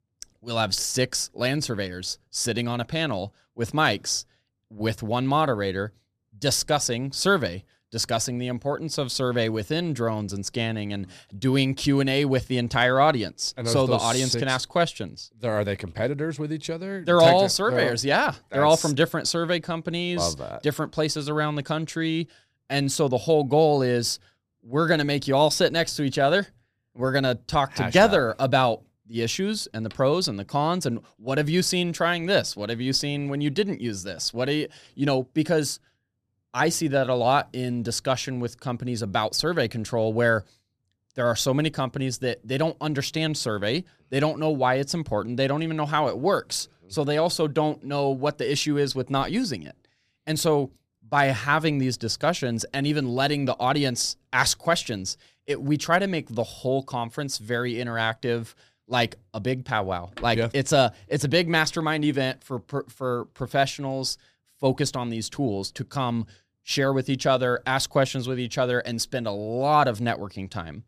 We'll have six land surveyors sitting on a panel with mics, with one moderator discussing survey discussing the importance of survey within drones and scanning and doing q&a with the entire audience those, so those the audience six, can ask questions there, are they competitors with each other they're Techn- all surveyors they're all, yeah they're all from different survey companies different places around the country and so the whole goal is we're going to make you all sit next to each other we're going to talk Hashtag. together about the issues and the pros and the cons and what have you seen trying this what have you seen when you didn't use this what do you you know because I see that a lot in discussion with companies about survey control where there are so many companies that they don't understand survey, they don't know why it's important, they don't even know how it works. So they also don't know what the issue is with not using it. And so by having these discussions and even letting the audience ask questions, it, we try to make the whole conference very interactive like a big powwow. Like yeah. it's a it's a big mastermind event for for professionals focused on these tools to come share with each other, ask questions with each other and spend a lot of networking time